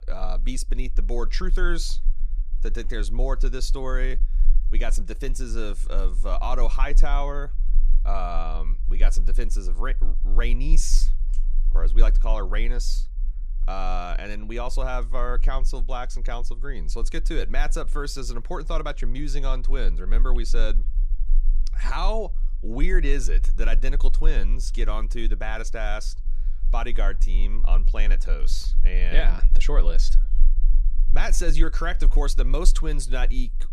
beasts beneath the board truthers that think there's more to this story. We got some defenses of of Auto uh, Hightower. Um, we got some defenses of Rainis Re- or as we like to call her Rainus uh, and then we also have our Council of Blacks and Council of Greens. So let's get to it. Matt's up first says, an important thought about your musing on twins. Remember, we said, how weird is it that identical twins get onto the baddest ass bodyguard team on Planetos? And yeah, the short list. Matt says, you're correct, of course, that most twins do not e- uh,